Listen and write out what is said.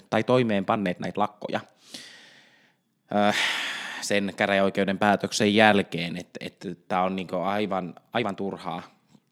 tai toimeenpanneet näitä lakkoja öh, sen käräjoikeuden päätöksen jälkeen, että et, tämä et on niin aivan, aivan turhaa